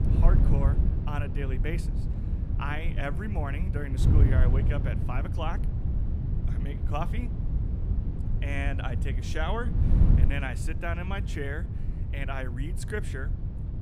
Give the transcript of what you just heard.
hardcore on a daily basis. I, every morning during the school year, I wake up at five o'clock, I make coffee, and I take a shower, and then I sit down in my chair and I read Scripture